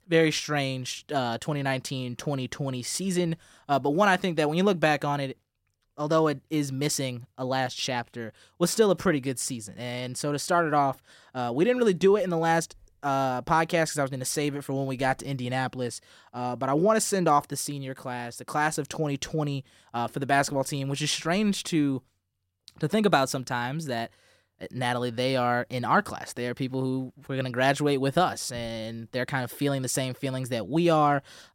very strange 2019-2020 uh, season. Uh, but one i think that when you look back on it, although it is missing a last chapter, was still a pretty good season. and so to start it off, uh, we didn't really do it in the last uh, podcast because i was going to save it for when we got to indianapolis. Uh, but i want to send off the senior class, the class of 2020 uh, for the basketball team, which is strange to to think about sometimes that, Natalie, they are in our class. They are people who were going to graduate with us, and they're kind of feeling the same feelings that we are.